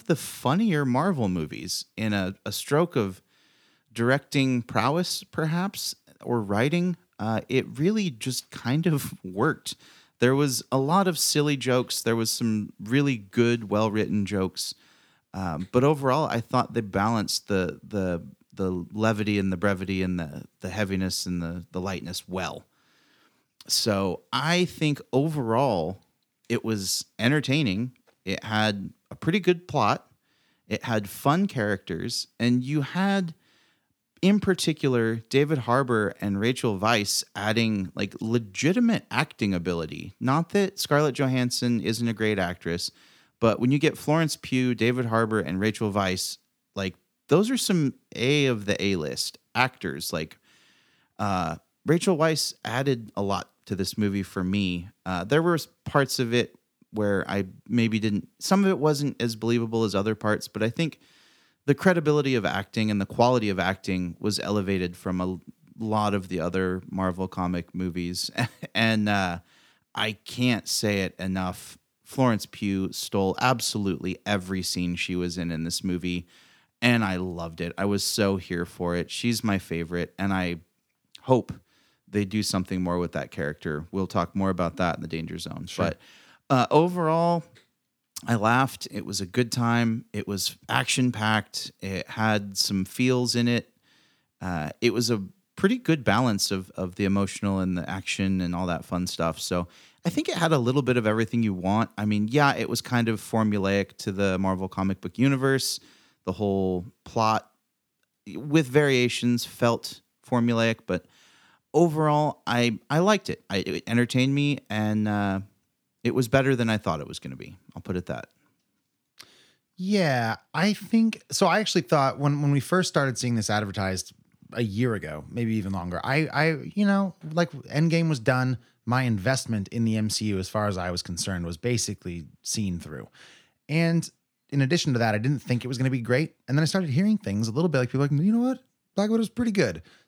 the funnier Marvel movies in a, a stroke of directing prowess, perhaps or writing. Uh, it really just kind of worked. There was a lot of silly jokes. There was some really good, well written jokes. Um, but overall, I thought they balanced the the the levity and the brevity and the, the heaviness and the, the lightness well. So I think overall it was entertaining. It had a pretty good plot. It had fun characters and you had in particular David Harbour and Rachel Weiss adding like legitimate acting ability. Not that Scarlett Johansson isn't a great actress, but when you get Florence Pugh, David Harbour and Rachel Weiss, like those are some A of the A-list actors like uh, Rachel Weiss added a lot to this movie for me uh, there were parts of it where i maybe didn't some of it wasn't as believable as other parts but i think the credibility of acting and the quality of acting was elevated from a lot of the other marvel comic movies and uh, i can't say it enough florence pugh stole absolutely every scene she was in in this movie and i loved it i was so here for it she's my favorite and i hope they do something more with that character. We'll talk more about that in the Danger Zone. Sure. But uh, overall, I laughed. It was a good time. It was action packed. It had some feels in it. Uh, it was a pretty good balance of, of the emotional and the action and all that fun stuff. So I think it had a little bit of everything you want. I mean, yeah, it was kind of formulaic to the Marvel comic book universe. The whole plot with variations felt formulaic, but. Overall, I, I liked it. I, it entertained me, and uh, it was better than I thought it was going to be. I'll put it that. Yeah, I think so. I actually thought when when we first started seeing this advertised a year ago, maybe even longer. I I you know like Endgame was done. My investment in the MCU, as far as I was concerned, was basically seen through. And in addition to that, I didn't think it was going to be great. And then I started hearing things a little bit, like people like you know what blackwood was pretty good